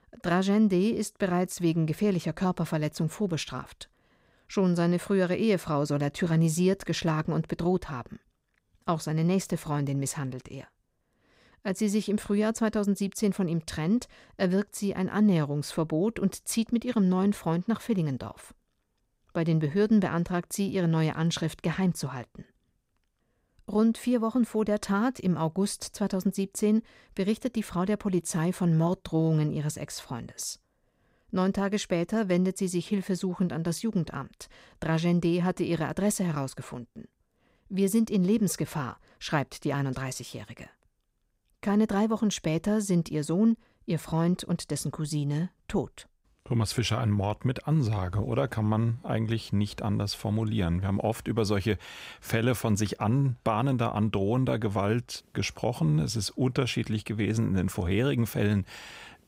Dragen D ist bereits wegen gefährlicher Körperverletzung vorbestraft. Schon seine frühere Ehefrau soll er tyrannisiert, geschlagen und bedroht haben. Auch seine nächste Freundin misshandelt er. Als sie sich im Frühjahr 2017 von ihm trennt, erwirkt sie ein Annäherungsverbot und zieht mit ihrem neuen Freund nach Villingendorf. Bei den Behörden beantragt sie, ihre neue Anschrift geheim zu halten. Rund vier Wochen vor der Tat, im August 2017, berichtet die Frau der Polizei von Morddrohungen ihres Ex-Freundes. Neun Tage später wendet sie sich hilfesuchend an das Jugendamt. Dragende hatte ihre Adresse herausgefunden. Wir sind in Lebensgefahr, schreibt die 31-Jährige. Keine drei Wochen später sind ihr Sohn, ihr Freund und dessen Cousine tot. Thomas Fischer, ein Mord mit Ansage, oder? Kann man eigentlich nicht anders formulieren? Wir haben oft über solche Fälle von sich anbahnender, androhender Gewalt gesprochen. Es ist unterschiedlich gewesen in den vorherigen Fällen.